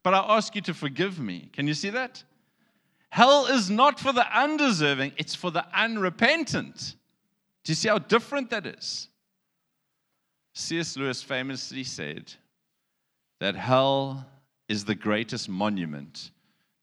But I ask you to forgive me. Can you see that? Hell is not for the undeserving, it's for the unrepentant. Do you see how different that is? C.S. Lewis famously said that hell is the greatest monument